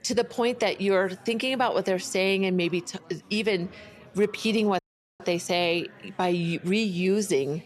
to the point that you're thinking about what they're saying and maybe t- even repeating what they say by reusing